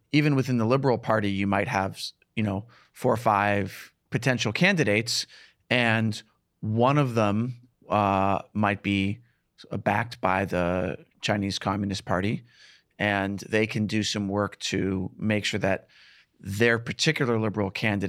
even within the Liberal Party, you might have, you know, four or five potential candidates, and one of them uh, might be backed by the Chinese Communist Party. and they can do some work to make sure that their particular liberal